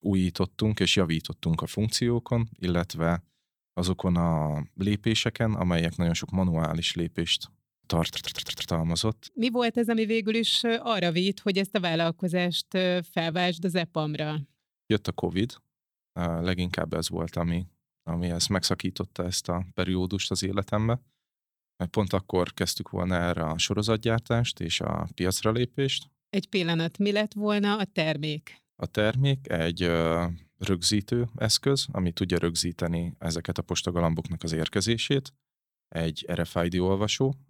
újítottunk és javítottunk a funkciókon, illetve azokon a lépéseken, amelyek nagyon sok manuális lépést tartalmazott. Mi volt ez, ami végül is arra vitt, hogy ezt a vállalkozást felvásd az EPAM-ra? Jött a Covid, leginkább ez volt, ami, ami ezt megszakította ezt a periódust az életembe. Mert pont akkor kezdtük volna erre a sorozatgyártást és a piacra lépést. Egy pillanat, mi lett volna a termék? A termék egy uh, rögzítő eszköz, ami tudja rögzíteni ezeket a postagalamboknak az érkezését. Egy RFID olvasó,